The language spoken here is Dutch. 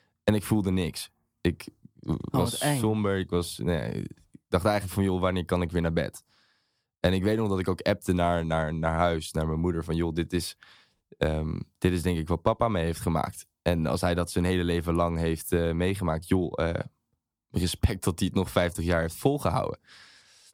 En ik voelde niks. Ik was, oh, was somber. Ik, was, nou ja, ik dacht eigenlijk van, joh, wanneer kan ik weer naar bed? En ik weet nog dat ik ook appte naar, naar, naar huis, naar mijn moeder. Van, joh, dit is. Um, dit is denk ik wat papa mee heeft gemaakt. En als hij dat zijn hele leven lang heeft uh, meegemaakt, joh. Uh, respect dat hij het nog 50 jaar heeft volgehouden.